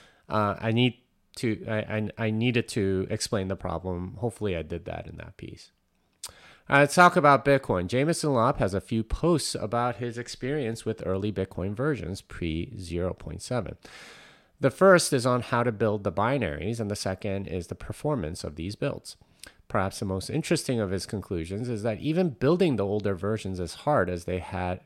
I need to, I, I, I needed to explain the problem. Hopefully I did that in that piece. Let's talk about Bitcoin. Jameson Lopp has a few posts about his experience with early Bitcoin versions pre 0.7. The first is on how to build the binaries, and the second is the performance of these builds. Perhaps the most interesting of his conclusions is that even building the older versions is hard, as they had